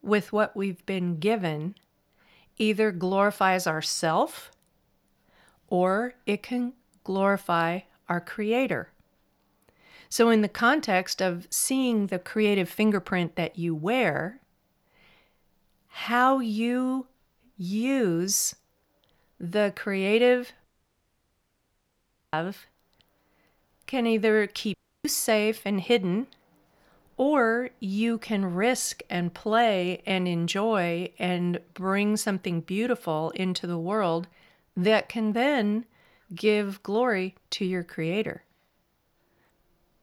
with what we've been given either glorifies ourselves or it can glorify our creator so in the context of seeing the creative fingerprint that you wear how you use the creative have can either keep safe and hidden or you can risk and play and enjoy and bring something beautiful into the world that can then give glory to your creator